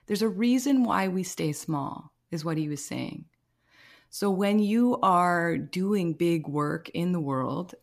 There's a reason why we stay small, is what he was saying. So, when you are doing big work in the world,